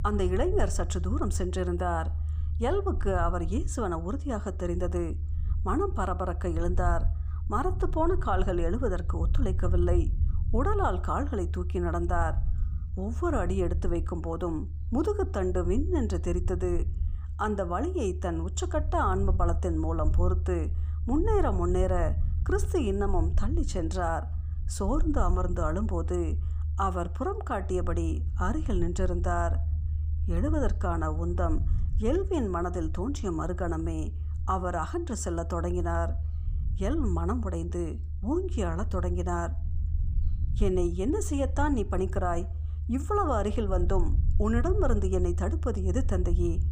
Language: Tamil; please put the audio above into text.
அந்த இளைஞர் சற்று தூரம் சென்றிருந்தார் எல்வுக்கு அவர் இயேசுவன உறுதியாக தெரிந்தது மனம் பரபரக்க எழுந்தார் மரத்துப்போன கால்கள் எழுவதற்கு ஒத்துழைக்கவில்லை உடலால் கால்களை தூக்கி நடந்தார் ஒவ்வொரு அடி எடுத்து வைக்கும் போதும் முதுகுத்தண்டு தண்டு என்று தெரித்தது அந்த வழியை தன் உச்சக்கட்ட ஆன்ம பலத்தின் மூலம் பொறுத்து முன்னேற முன்னேற கிறிஸ்து இன்னமும் தள்ளி சென்றார் சோர்ந்து அமர்ந்து அழும்போது அவர் புறம் காட்டியபடி அருகில் நின்றிருந்தார் எழுவதற்கான உந்தம் எல்வியின் மனதில் தோன்றிய மறுகணமே அவர் அகன்று செல்ல தொடங்கினார் எல் மனம் உடைந்து ஓங்கி அழத் தொடங்கினார் என்னை என்ன செய்யத்தான் நீ பணிக்கிறாய் இவ்வளவு அருகில் வந்தும் உன்னிடமிருந்து என்னை தடுப்பது எது தந்தையே